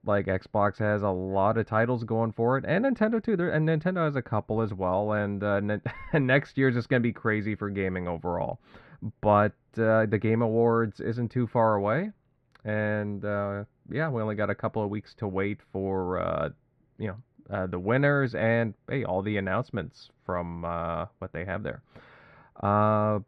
Like Xbox has a lot of titles going for it, and Nintendo too. There, and Nintendo has a couple as well. And uh, n- next year's just gonna be crazy for gaming overall. But uh, the Game Awards isn't too far away, and uh, yeah, we only got a couple of weeks to wait for, uh, you know, uh, the winners and hey, all the announcements from uh, what they have there. Uh,